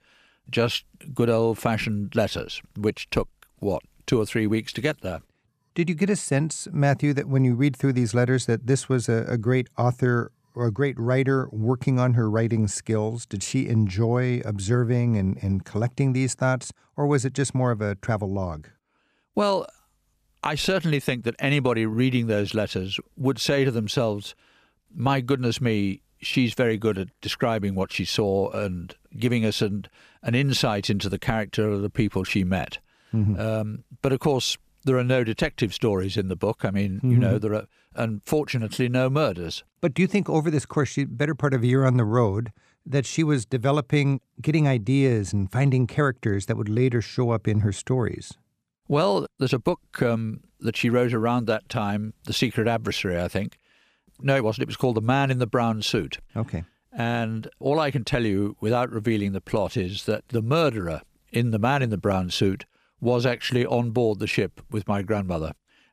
just good old fashioned letters, which took what two or three weeks to get there did you get a sense matthew that when you read through these letters that this was a, a great author or a great writer working on her writing skills did she enjoy observing and, and collecting these thoughts or was it just more of a travel log. well i certainly think that anybody reading those letters would say to themselves my goodness me she's very good at describing what she saw and giving us an, an insight into the character of the people she met mm-hmm. um, but of course. There are no detective stories in the book. I mean, mm-hmm. you know, there are unfortunately no murders. But do you think over this course, she, better part of a year on the road, that she was developing, getting ideas and finding characters that would later show up in her stories? Well, there's a book um, that she wrote around that time, The Secret Adversary, I think. No, it wasn't. It was called The Man in the Brown Suit. Okay. And all I can tell you without revealing the plot is that the murderer in The Man in the Brown Suit was actually on board the ship with my grandmother